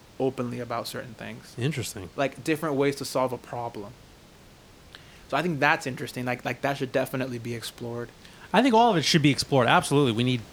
openly about certain things. Interesting. Like different ways to solve a problem. So I think that's interesting. Like like that should definitely be explored. I think all of it should be explored. Absolutely, we need